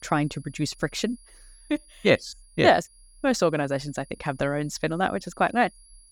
trying to reduce friction. yes. Yeah. yes most organizations i think have their own spin on that which is quite nice